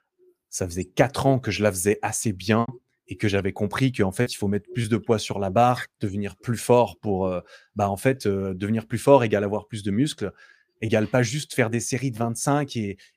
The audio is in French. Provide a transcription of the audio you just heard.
Ça faisait quatre ans que je la faisais assez bien et que j'avais compris qu'en fait, il faut mettre plus de poids sur la barre, devenir plus fort pour, euh, bah, en fait, euh, devenir plus fort égale avoir plus de muscles, égale pas juste faire des séries de 25 et,